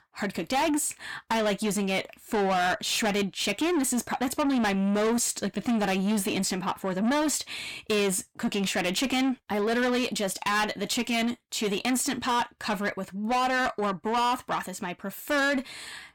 hard cooked eggs. I like using it for shredded chicken. This is pro- that's probably my most like the thing that I use the instant pot for the most is cooking shredded chicken. I literally just add the chicken to the instant pot, cover it with water or broth. Broth is my preferred.